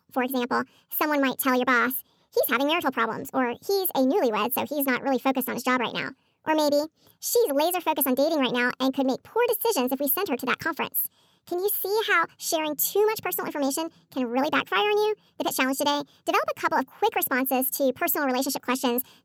For example, someone might tell your boss he's having marital problems or he's a newlywed so he's not really focused on his job right now. Or maybe she's laser focused on dating right now and could make poor decisions if we sent her to that conference. Can you see how sharing too much personal information can really backfire on you? The pitch challenge today, develop a couple of quick responses to personal relationship questions